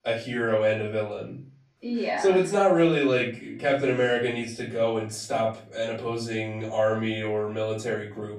a hero and a villain yeah so it's not really like captain america needs to go and stop an opposing army or military group